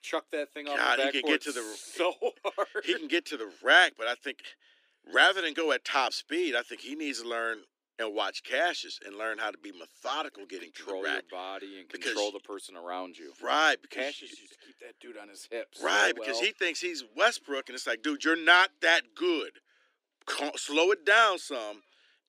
chuck that thing off God, the, back he can get to the so hard. he can get to the rack. But I think rather than go at top speed, I think he needs to learn and watch Cassius and learn how to be methodical and getting control to the rack your body and because, control the person around you. Right. Because Cassius you, used to keep that dude on his hips. So right. Well. Because he thinks he's Westbrook. And it's like, dude, you're not that good. Slow it down some.